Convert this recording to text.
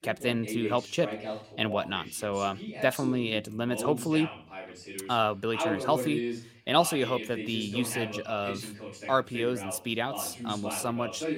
kept in to help chip and whatnot. So uh, definitely it limits, hopefully uh, Billy Turner's healthy. And also you hope that the usage of RPOs and speed outs um, will somewhat,